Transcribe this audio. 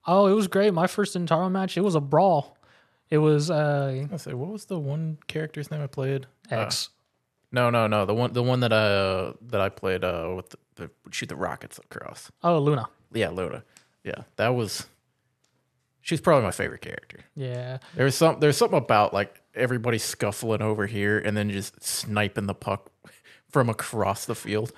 Oh, it was great. My first entire match. It was a brawl. It was. Uh, I was say, what was the one character's name I played? X. Uh, no, no, no. The one, the one that I uh, that I played uh, with, the, the shoot the rockets across. Oh, Luna. Yeah, Luna. Yeah, that was. She's probably my favorite character. Yeah, there's some there's something about like everybody scuffling over here and then just sniping the puck from across the field.